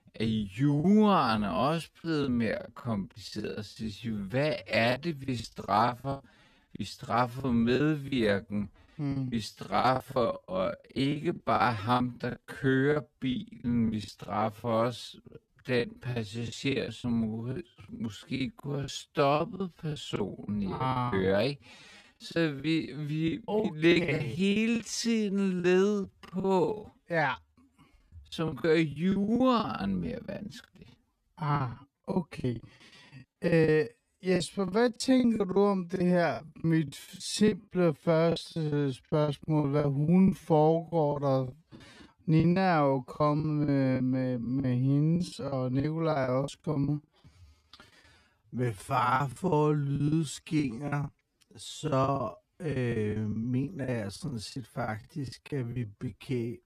at juraen er også blevet mere kompliceret. Så, hvad er det, vi straffer? Vi straffer medvirken. Hmm. Vi straffer og ikke bare ham, der kører bilen. Vi straffer også den passager, som må, måske kunne have stoppet personen i at ah. køre. Ikke? Så vi, vi, okay. vi lægger hele tiden led på, ja. som gør juraen mere vanskelig. Ah, okay. Uh, Jesper, hvad tænker du om det her? Mit simple første spørgsmål, hvad hun foregår der? Nina er jo kommet med, med, med hens og Nikolaj er også kommet. Med far for at lyde skinger, så uh, mener jeg sådan set faktisk, at vi